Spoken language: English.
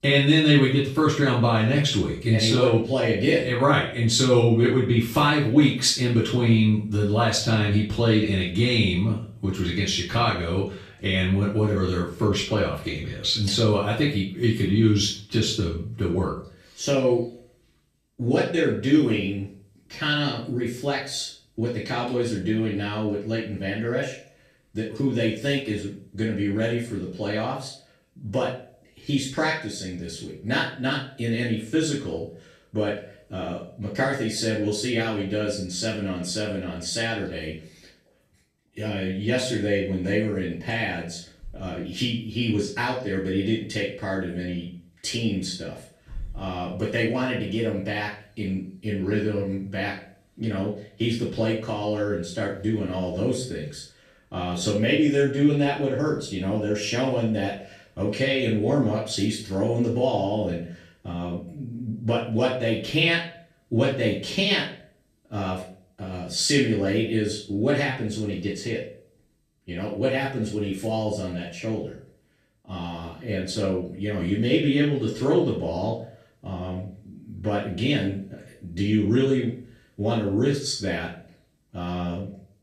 and then they would get the first round by next week, and, and he so he wouldn't play again, right? And so it would be five weeks in between the last time he played in a game, which was against Chicago, and whatever their first playoff game is. And so, I think he, he could use just the, the work. So, what they're doing kind of reflects what the Cowboys are doing now with Leighton Vanderesh. That who they think is going to be ready for the playoffs? But he's practicing this week, not not in any physical. But uh, McCarthy said we'll see how he does in seven on seven on Saturday. Uh, yesterday, when they were in pads, uh, he he was out there, but he didn't take part of any team stuff. Uh, but they wanted to get him back in, in rhythm, back you know he's the play caller and start doing all those things. Uh, so maybe they're doing that. What hurts, you know? They're showing that okay in warm-ups, he's throwing the ball, and um, but what they can't what they can't uh, uh, simulate is what happens when he gets hit. You know what happens when he falls on that shoulder, uh, and so you know you may be able to throw the ball, um, but again, do you really want to risk that uh,